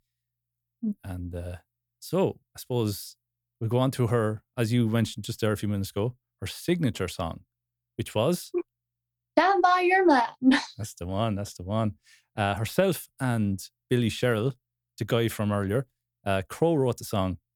And uh, so I suppose we we'll go on to her, as you mentioned just there a few minutes ago, her signature song, which was Stand by Your man. That's the one. That's the one. Uh, herself and Billy Sherrill, the guy from earlier, uh, Crow wrote the song